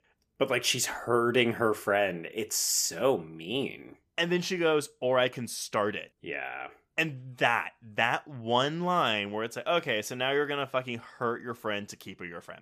But like she's hurting her friend. It's so mean. And then she goes, or I can start it. Yeah. And that, that one line where it's like, okay, so now you're gonna fucking hurt your friend to keep her your